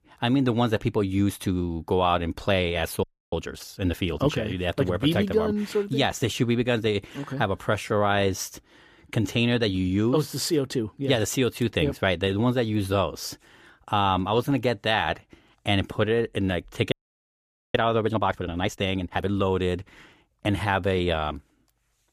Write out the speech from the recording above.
I mean the ones that people use to go out and play as soldiers in the field. Okay. And they have like to wear protective BB sort of Yes, they should be because they okay. have a pressurized container that you use oh, those the co2 yeah. yeah the co2 things yep. right the ones that use those um, i was going to get that and put it in like take it out of the original box put it in a nice thing and have it loaded and have a um,